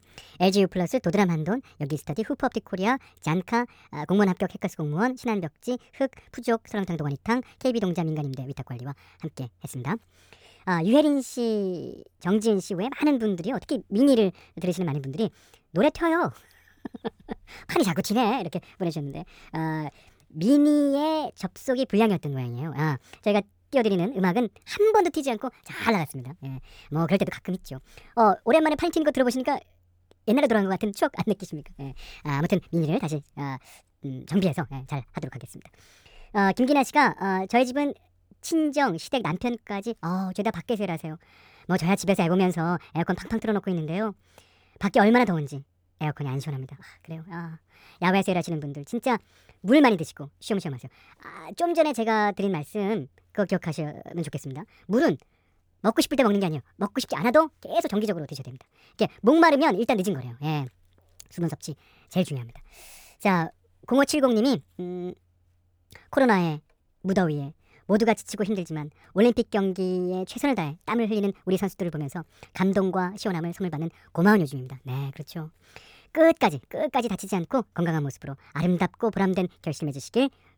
LGU 플러스 도드람 한돈, 여기 스터디, 후프업디 코리아, 잔카, 공무원 합격 해커스 공무원, 신한벽지, 흑, 푸족, 설랑탕도원이탕 KB동자 민간임대 위탁관리와 함께 했습니다. 아, 유혜린 씨, 정지은 씨외 많은 분들이요, 특히 미니를 들으시는 많은 분들이, 노래 틀어요. 판이 자꾸 튀네 이렇게 보내주셨는데, 아 어, 미니의 접속이 불량이었던 모양이에요. 아 저희가 띄워드리는 음악은 한 번도 튀지 않고 잘 나갔습니다. 예, 뭐 그럴 때도 가끔 있죠. 어 오랜만에 판이 튀는 거 들어보시니까 옛날에 돌아간 것 같은 추억 안 느끼십니까? 예, 아, 아무튼 미니를 다시 아. 음, 정비해서 잘 하도록 하겠습니다. 어, 김기나 씨가 어, 저희 집은 친정 시댁 남편까지 어 죄다 밖에서 일하세요. 뭐 저야 집에서 애 보면서 에어컨 팡팡 틀어놓고 있는데요. 밖에 얼마나 더운지 에어컨이 안 시원합니다. 아, 그래요? 아, 야외에서 일하시는 분들 진짜 물 많이 드시고 쉬엄쉬엄하세요. 아, 좀 전에 제가 드린 말씀. 그거 기억하시면 좋겠습니다. 물은 먹고 싶을 때 먹는 게 아니에요. 먹고 싶지 않아도 계속 정기적으로 드셔야 됩니다. 이게 목마르면 일단 늦은 거래요. 예. 수분 섭취 제일 중요합니다. 자, 0570 님이, 음, 코로나에, 무더위에, 모두가 지치고 힘들지만, 올림픽 경기에 최선을 다해 땀을 흘리는 우리 선수들을 보면서 감동과 시원함을 선물받는 고마운 요즘입니다. 네, 그렇죠. 끝까지, 끝까지 다치지 않고 건강한 모습으로 아름답고 보람된 결실을 맺으시길